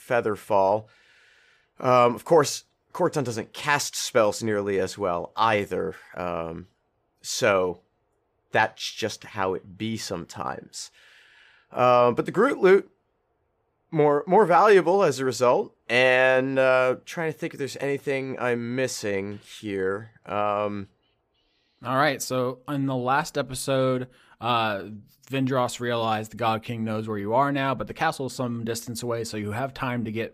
featherfall. Um, of course, Corton doesn't cast spells nearly as well either, um, so that's just how it be sometimes. Uh, but the group loot. More, more valuable as a result, and uh, trying to think if there's anything I'm missing here. Um. All right, so in the last episode, uh, Vindros realized the God King knows where you are now, but the castle is some distance away, so you have time to get